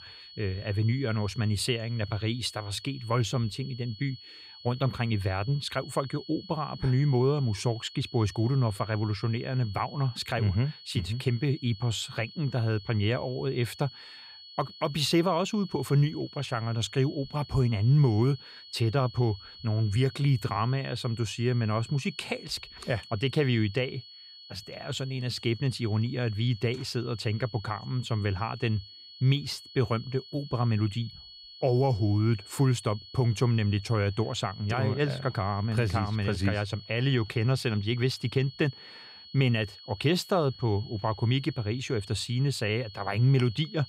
øh, Avenyerne og osmaniseringen af Paris, der var sket voldsomme ting i den by rundt omkring i verden. Skrev folk jo operaer på nye måder. Mussorgsky spurgte skuddet noget fra revolutionerende. Wagner skrev mm-hmm. sit kæmpe epos Ringen, der havde premiereåret efter. Og Bizet og var også ude på at få ny opera der skrev opera på en anden måde, tættere på nogle virkelige dramaer, som du siger, men også musikalsk. Ja. Og det kan vi jo i dag. Altså, det er jo sådan en af skæbnens ironier, at vi i dag sidder og tænker på Carmen, som vel har den mest berømte opera overhovedet, fuldstop punktum, nemlig theodor Jeg elsker Carmen. Carmen elsker præcis. jeg, som alle jo kender, selvom de ikke vidste, de kendte den men at orkestret på Opera Comique i Paris jo efter sine sagde, at der var ingen melodier.